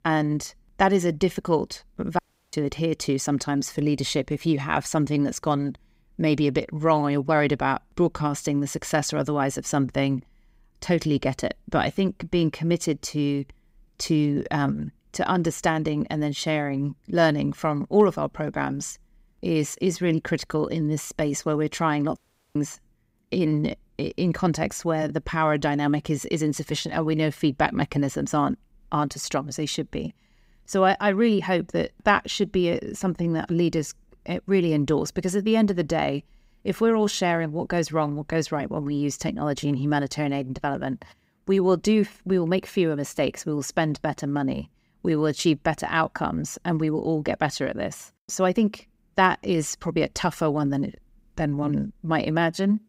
and that is a difficult value to adhere to sometimes for leadership. If you have something that's gone maybe a bit wrong, or you're worried about broadcasting the success or otherwise of something, totally get it. But I think being committed to to, um, to understanding and then sharing learning from all of our programs is is really critical in this space where we're trying lots things in in contexts where the power dynamic is is insufficient and we know feedback mechanisms aren't aren't as strong as they should be. So I, I really hope that that should be something that leaders really endorse because at the end of the day, if we're all sharing what goes wrong, what goes right when well, we use technology and humanitarian aid and development. We will, do, we will make fewer mistakes, we will spend better money, we will achieve better outcomes, and we will all get better at this. So, I think that is probably a tougher one than, than one might imagine